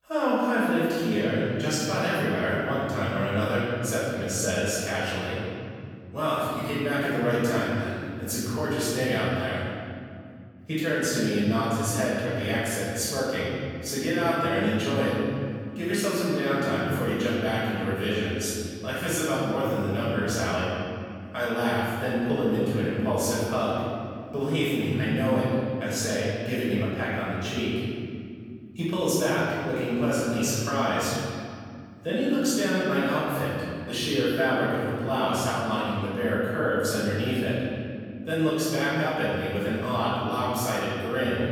Oh, I've lived here and just about everywhere at one time or another, Septimus says casually. Well, you came back at the right time then. It's a gorgeous day out there. He turns to me and nods his head toward the exit, smirking. So get out there and enjoy it. Give yourself some downtime before you jump back into revisions. Life is about more than the numbers, Sally." I laugh, then pull him into an impulsive hug. Believe me, I know it, I say, giving him a peck on the cheek. He pulls back, looking pleasantly surprised. Then he looks down at my outfit, the sheer fabric of the blouse outlining the bare curves underneath it, then looks back up at me with an odd, lopsided grin,